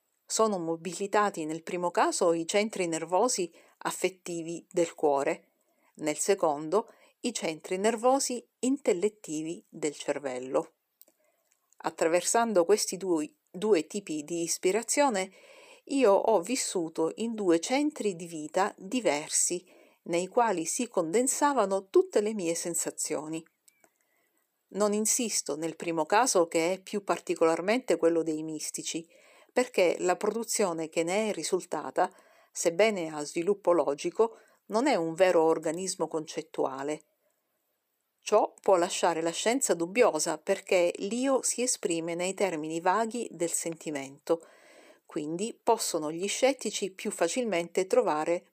Sono mobilitati nel primo caso i centri nervosi affettivi del cuore, nel secondo i centri nervosi intellettivi del cervello. Attraversando questi due, due tipi di ispirazione, io ho vissuto in due centri di vita diversi, nei quali si condensavano tutte le mie sensazioni. Non insisto nel primo caso, che è più particolarmente quello dei mistici. Perché la produzione che ne è risultata, sebbene a sviluppo logico, non è un vero organismo concettuale. Ciò può lasciare la scienza dubbiosa perché l'io si esprime nei termini vaghi del sentimento. Quindi possono gli scettici più facilmente trovare